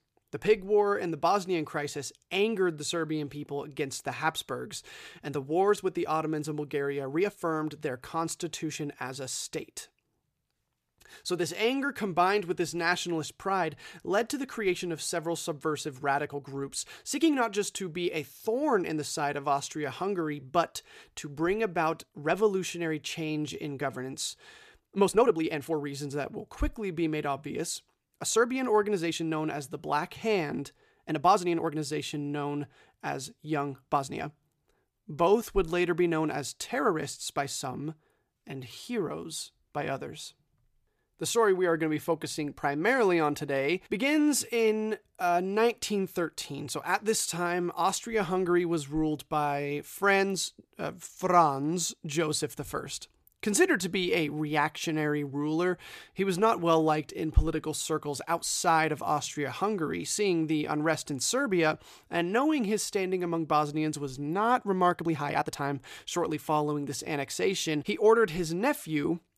The Pig War and the Bosnian Crisis angered the Serbian people against the Habsburgs, and the wars with the Ottomans and Bulgaria reaffirmed their constitution as a state. So, this anger combined with this nationalist pride led to the creation of several subversive radical groups seeking not just to be a thorn in the side of Austria Hungary, but to bring about revolutionary change in governance. Most notably, and for reasons that will quickly be made obvious, a Serbian organization known as the Black Hand and a Bosnian organization known as Young Bosnia. Both would later be known as terrorists by some and heroes by others. The story we are going to be focusing primarily on today begins in uh, 1913. So at this time, Austria Hungary was ruled by Franz, uh, Franz Joseph I. Considered to be a reactionary ruler, he was not well liked in political circles outside of Austria Hungary. Seeing the unrest in Serbia, and knowing his standing among Bosnians was not remarkably high at the time, shortly following this annexation, he ordered his nephew,